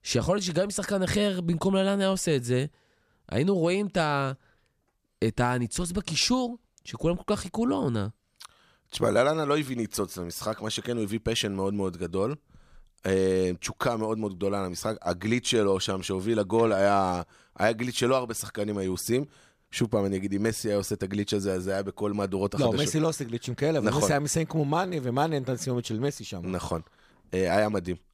שיכול להיות שגם אם שחקן אחר במקום ללנה היה עושה את זה, היינו רואים את, ה- את הניצוץ בקישור, שכולם כל כך חיכו לעונה. לא, תשמע, ב- לאלנה לא הביא ניצוץ למשחק, מה שכן הוא הביא פשן מאוד מאוד גדול. Uh, תשוקה מאוד מאוד גדולה למשחק. הגליץ' שלו שם, שהוביל הגול, היה, היה גליץ' שלא הרבה שחקנים היו עושים. שוב פעם, אני אגיד, אם מסי היה עושה את הגליץ' הזה, אז זה היה בכל מהדורות לא, החדשות. לא, מסי לא עושה גליץ'ים כאלה, אבל מסי היה מסיים כמו מאני, ומאני הייתה נסיומת של מסי שם. נכון, uh, היה מדהים.